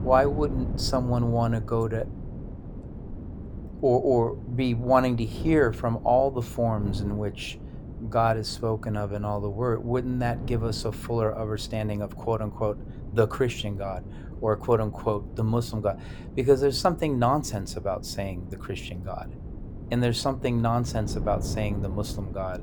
Why wouldn't someone want to go to or or be wanting to hear from all the forms in which God is spoken of in all the word, wouldn't that give us a fuller understanding of quote unquote the Christian God or quote unquote the Muslim God? Because there's something nonsense about saying the Christian God and there's something nonsense about saying the Muslim God